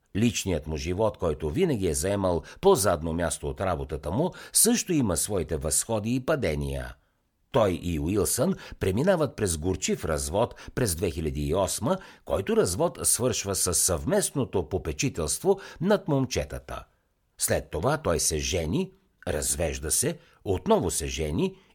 Личният му живот, който винаги е заемал по-задно място от работата му, също има своите възходи и падения. Той и Уилсън преминават през горчив развод през 2008, който развод свършва със съвместното попечителство над момчетата. След това той се жени, развежда се, отново се жени